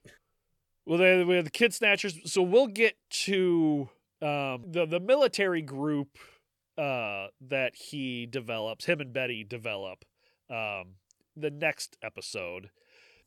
Well, they we have the kid snatchers. So we'll get to um, the the military group uh, that he develops. Him and Betty develop um, the next episode.